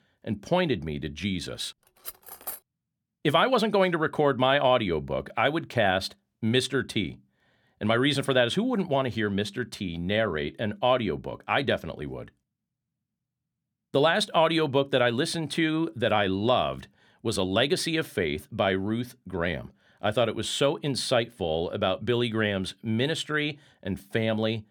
and pointed me to Jesus. If I wasn't going to record my audiobook, I would cast Mr. T. And my reason for that is who wouldn't want to hear Mr. T narrate an audiobook? I definitely would. The last audiobook that I listened to that I loved was A Legacy of Faith by Ruth Graham. I thought it was so insightful about Billy Graham's ministry and family